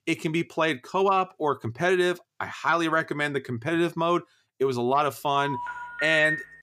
It can be played co op or competitive. I highly recommend the competitive mode. It was a lot of fun. And